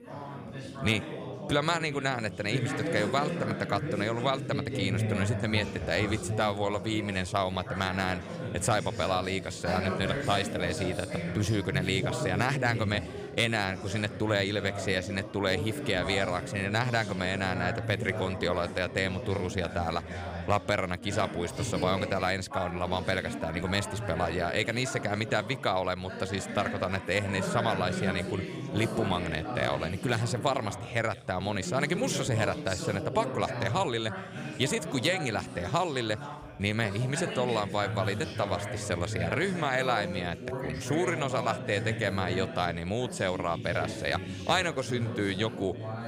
Niin Kyllä mä niin näen, että ne ihmiset, jotka ei ole välttämättä kattoneet, ei ole välttämättä kiinnostuneet, niin sitten ne miettii, että ei vitsi, tämä voi olla viimeinen sauma, että mä näen, että Saipa pelaa liikassa ja nyt ne taistelee siitä, että pysyykö ne liikassa. Ja nähdäänkö me enää, kun sinne tulee Ilveksiä ja sinne tulee Hifkeä vieraaksi, niin nähdäänkö me enää näitä Petri ja Teemu Turusia täällä. Lappeenrannan kisapuistossa vai onko täällä ensi kaudella vaan pelkästään niin mestispelaajia. Eikä niissäkään mitään vikaa ole, mutta siis tarkoitan, että eihän ne samanlaisia niin kuin lippumagneetteja ole. Niin kyllähän se varmasti herättää monissa. Ainakin mussa se herättäisi sen, että pakko lähtee hallille. Ja sitten kun jengi lähtee hallille, niin me ihmiset ollaan vain valitettavasti sellaisia ryhmäeläimiä, että kun suurin osa lähtee tekemään jotain, niin muut seuraa perässä. Ja aina kun syntyy joku